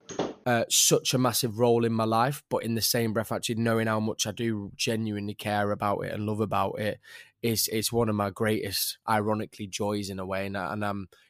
uh, such a massive role in my life. But in the same breath, actually knowing how much I do genuinely care about it and love about it, it's it's one of my greatest, ironically, joys in a way. And, I, and I'm